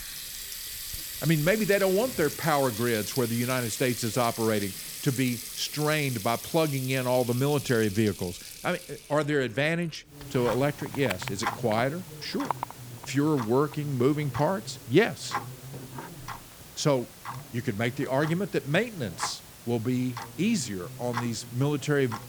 I mean, maybe they don't want their power grids where the United States is operating to be strained by plugging in all the military vehicles. I mean, are there advantage to electric? Yes. Is it quieter? Sure. Fewer working, moving parts? Yes. So you could make the argument that maintenance will be easier on these military